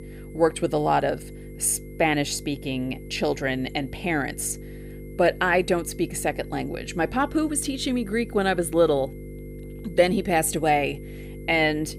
worked with a lot of Spanish-speaking children and parents. But I don't speak a second language. My papu was teaching me Greek when I was little, then he passed away. And,